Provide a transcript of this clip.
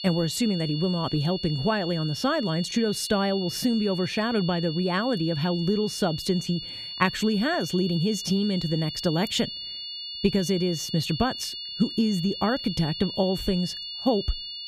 And we're assuming that he will not be helping quietly on the sidelines. Trudeau's style will soon be overshadowed by the reality of how little substance he actually has leading his team into the next election. Because it is Mr. Butts who is the architect of all things hope